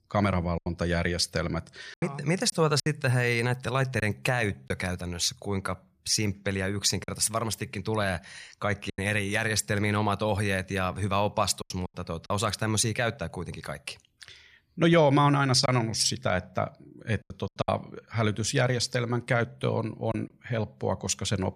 kameravalvontajärjestelmät. A- Miten tuota sitten näiden laitteiden käyttö käytännössä, kuinka simppeliä yksinkertaista? Varmastikin tulee kaikkiin eri järjestelmiin omat ohjeet ja hyvä opastus, mutta tuota, osaako tämmöisiä käyttää kuitenkin kaikki? No joo, mä oon aina sanonut sitä, että, että tota, hälytysjärjestelmän käyttö on, on helppoa, koska sen